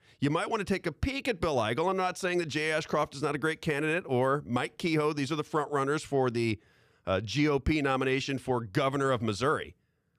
you might want to take a peek at Bill Eigel. I'm not saying that Jay Ashcroft is not a great candidate or Mike Kehoe. These are the front runners for the uh, GOP nomination for governor of Missouri.